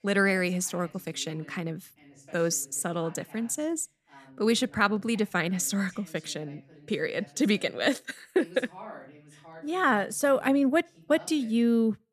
literary historical fiction, kind of those subtle differences. But we should probably define historical fiction, period, to begin with. yeah so i mean what what do you